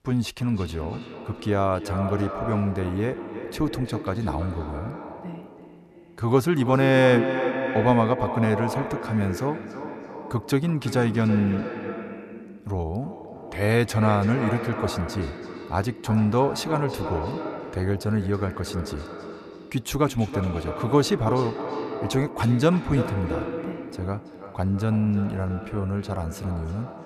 거죠. 급기야 장거리 포병대의 최후통첩까지 나온 거고요. 네. 그것을 이번에 오바마가 박근혜를 설득하면서 극적인 기자회견으로 대전환을 일으킬 것인지, 아직 좀더 시간을 두고 대결전을 이어갈 것인지. 귀추가 주목되는 거죠. 그것이 바로 일종의 관전 포인트입니다. 네. 제가 관전이라는 표현을 잘안 쓰는 이유는